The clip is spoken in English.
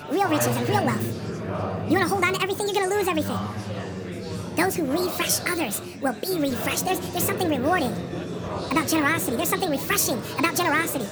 real riches and real wealth. You want to hold on to everything, you're going to lose everything those who refresh others will be refreshed there's, there's something rewarding about generosity there's something refreshing about generosity